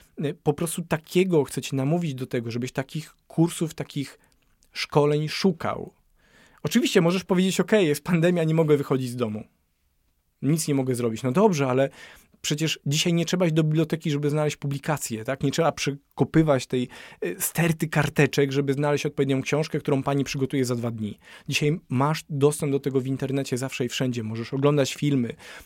po prostu takiego chcę ci namówić do tego, żebyś takich kursów, takich szkoleń szukał. Oczywiście możesz powiedzieć: okej, okay, jest pandemia, nie mogę wychodzić z domu. Nic nie mogę zrobić. No dobrze, ale przecież dzisiaj nie trzeba iść do biblioteki, żeby znaleźć publikację, tak? Nie trzeba przykopywać tej y, sterty karteczek, żeby znaleźć odpowiednią książkę, którą pani przygotuje za dwa dni. Dzisiaj masz dostęp do tego w internecie zawsze i wszędzie. Możesz oglądać filmy,